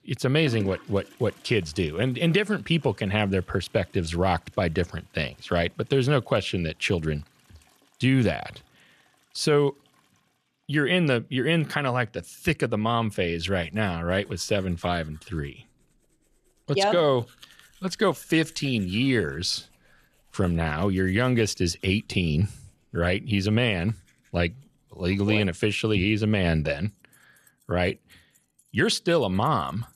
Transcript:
it's amazing what what what kids do, and and different people can have their perspectives rocked by different things, right? But there's no question that children do that. So you're in the you're in kind of like the thick of the mom phase right now, right? With seven, five, and three. Let's yep. go. Let's go 15 years from now. Your youngest is 18, right? He's a man. Like legally and officially he's a man then, right? You're still a mom,